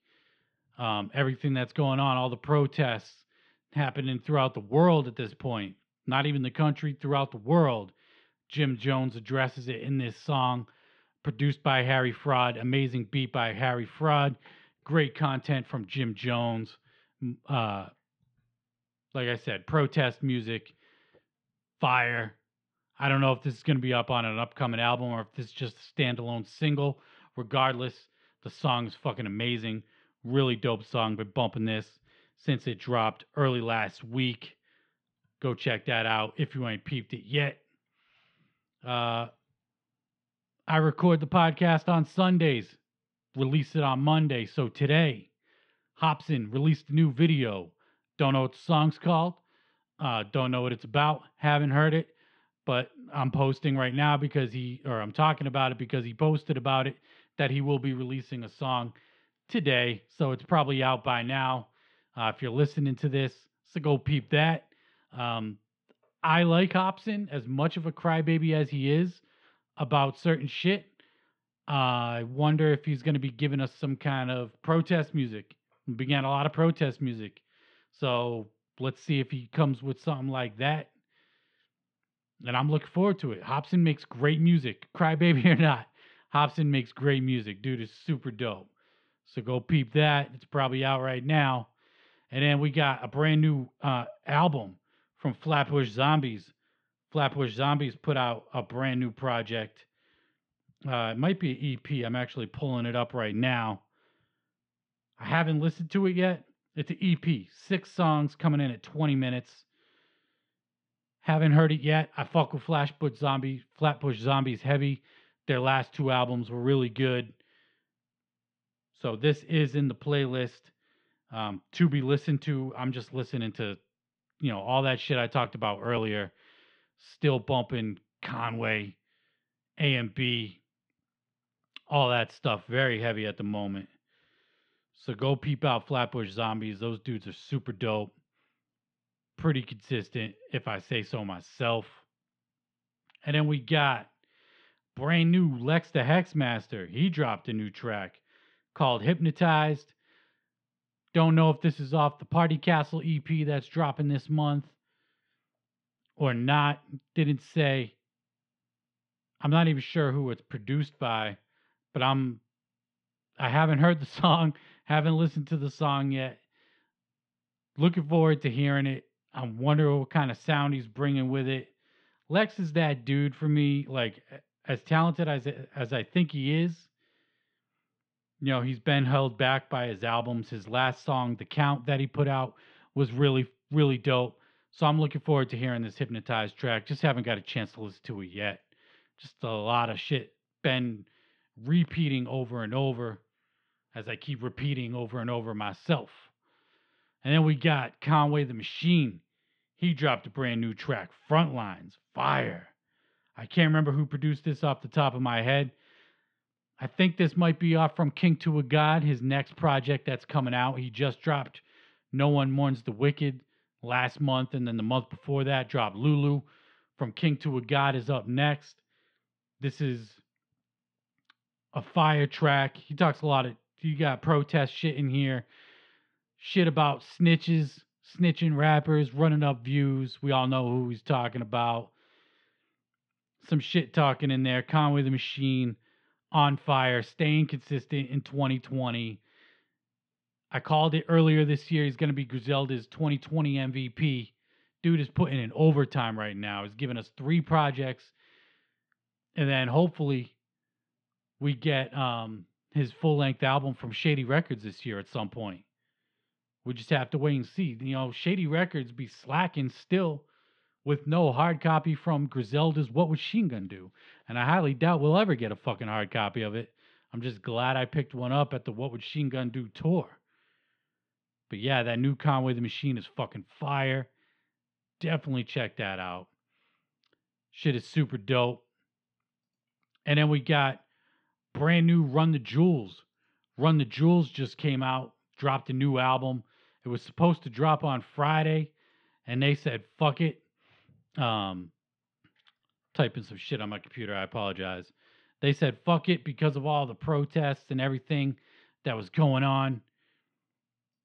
Um, everything that's going on, all the protests happening throughout the world at this point, not even the country, throughout the world. Jim Jones addresses it in this song produced by harry fraud amazing beat by harry fraud great content from jim jones uh like i said protest music fire i don't know if this is going to be up on an upcoming album or if this is just a standalone single regardless the song is fucking amazing really dope song been bumping this since it dropped early last week go check that out if you ain't peeped it yet uh I record the podcast on Sundays, release it on Monday. So today, Hobson released a new video. Don't know what the song's called. Uh, don't know what it's about. Haven't heard it, but I'm posting right now because he, or I'm talking about it because he posted about it that he will be releasing a song today. So it's probably out by now. Uh, if you're listening to this, so go peep that. Um, I like Hobson as much of a crybaby as he is. About certain shit. Uh, I wonder if he's gonna be giving us some kind of protest music. We began a lot of protest music. So let's see if he comes with something like that. And I'm looking forward to it. Hobson makes great music. Cry baby or not. Hobson makes great music. Dude is super dope. So go peep that. It's probably out right now. And then we got a brand new uh, album from Flatbush Zombies. Flatbush Zombies put out a brand new project. Uh, it might be an EP. I'm actually pulling it up right now. I haven't listened to it yet. It's an EP, six songs coming in at 20 minutes. Haven't heard it yet. I fuck with Flash But Zombie. Flatbush Zombies heavy. Their last two albums were really good. So this is in the playlist um, to be listened to. I'm just listening to, you know, all that shit I talked about earlier. Still bumping Conway, A and B, all that stuff. Very heavy at the moment. So go peep out Flatbush Zombies. Those dudes are super dope. Pretty consistent, if I say so myself. And then we got brand new Lex the Hexmaster. He dropped a new track called Hypnotized. Don't know if this is off the Party Castle EP that's dropping this month or not didn't say I'm not even sure who it's produced by but I'm I haven't heard the song haven't listened to the song yet looking forward to hearing it I wonder what kind of sound he's bringing with it Lex is that dude for me like as talented as as I think he is you know he's been held back by his albums his last song the count that he put out was really really dope so, I'm looking forward to hearing this hypnotized track. Just haven't got a chance to listen to it yet. Just a lot of shit. Been repeating over and over as I keep repeating over and over myself. And then we got Conway the Machine. He dropped a brand new track, Frontlines Fire. I can't remember who produced this off the top of my head. I think this might be off from King to a God, his next project that's coming out. He just dropped No One Mourns the Wicked. Last month and then the month before that, dropped Lulu from King to a God is up next. This is a fire track. He talks a lot of you got protest shit in here. Shit about snitches, snitching rappers, running up views. We all know who he's talking about. Some shit talking in there. Conway the Machine on fire, staying consistent in 2020. I called it earlier this year. He's going to be Griselda's 2020 MVP. Dude is putting in overtime right now. He's giving us three projects. And then hopefully we get um, his full length album from Shady Records this year at some point. We just have to wait and see. You know, Shady Records be slacking still with no hard copy from Griselda's What Would Sheen Gun Do? And I highly doubt we'll ever get a fucking hard copy of it. I'm just glad I picked one up at the What Would Sheen Gun Do tour. Yeah, that new Conway the Machine is fucking fire. Definitely check that out. Shit is super dope. And then we got brand new Run the Jewels. Run the Jewels just came out, dropped a new album. It was supposed to drop on Friday, and they said, fuck it. Um, typing some shit on my computer. I apologize. They said, fuck it because of all the protests and everything that was going on